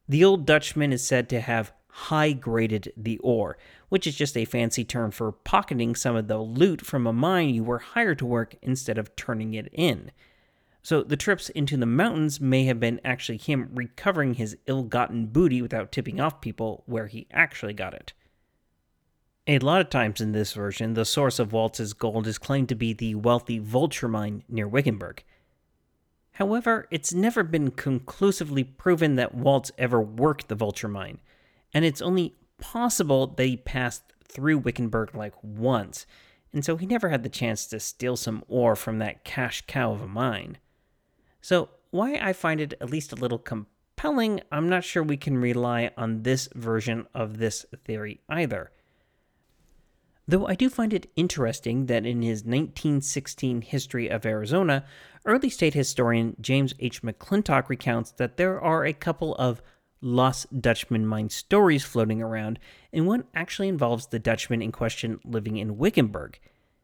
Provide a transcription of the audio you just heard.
The old Dutchman is said to have high graded the ore, which is just a fancy term for pocketing some of the loot from a mine you were hired to work instead of turning it in. So the trips into the mountains may have been actually him recovering his ill gotten booty without tipping off people where he actually got it. A lot of times in this version, the source of Waltz's gold is claimed to be the wealthy vulture mine near Wickenburg. However, it's never been conclusively proven that Waltz ever worked the vulture mine, and it's only possible that he passed through Wickenburg like once, and so he never had the chance to steal some ore from that cash cow of a mine. So, why I find it at least a little compelling, I'm not sure we can rely on this version of this theory either. Though I do find it interesting that in his 1916 History of Arizona, early state historian James H. McClintock recounts that there are a couple of lost Dutchman mine stories floating around, and one actually involves the Dutchman in question living in Wickenburg.